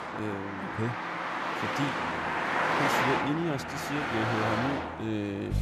okay. Fordi han siger ind i os, de siger, at vi har ham ud,